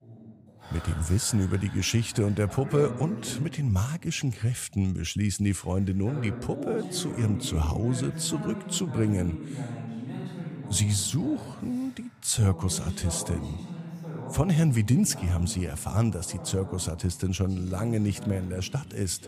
Mit dem Wissen über die Geschichte und der Puppe und mit den magischen Kräften beschließen die Freunde nun, die Puppe zu ihrem Zuhause zurückzubringen. Sie suchen die Zirkusartistin. Von Herrn Widinski haben sie erfahren, dass die Zirkusartistin schon lange nicht mehr in der Stadt ist.